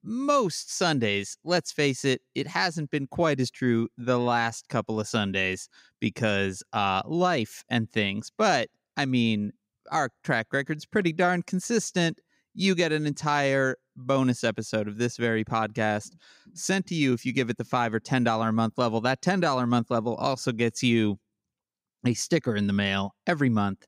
most sundays let's face it it hasn't been quite as true the last couple of sundays because uh life and things but i mean our track record's pretty darn consistent you get an entire bonus episode of this very podcast sent to you if you give it the five or ten dollar a month level. That ten dollar month level also gets you a sticker in the mail every month